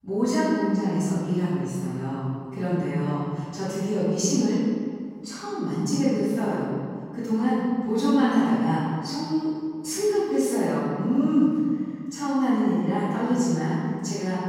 모자공장에서 일하고 있어요. 그런데요, 저 드디어 미싱을 처음 만지게 됐어요. 그동안 보조만 하다가 송, 승급했어요. 음! 처음 하는 일이라 떨리지만 제가